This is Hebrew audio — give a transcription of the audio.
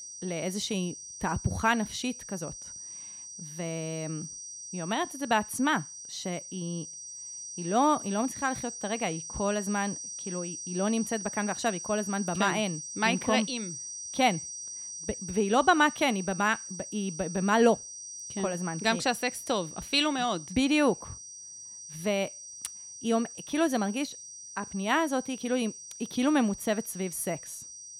לאיזושהי תהפוכה נפשית כזאת. והיא אומרת את זה בעצמה, שהיא היא לא, היא לא מצליחה לחיות את הרגע, היא כל הזמן, כאילו, היא, היא לא נמצאת בכאן ועכשיו, היא כל הזמן במה כן. אין. מה במקום... יקרה אם. כן, ב- והיא לא במה כן, היא במה, היא במה לא. כן. כל הזמן. גם כי... כשהסקס טוב, אפילו מאוד. בדיוק. וכאילו אומר... זה מרגיש, הפנייה הזאת היא כאילו... היא... היא כאילו ממוצבת סביב סקס.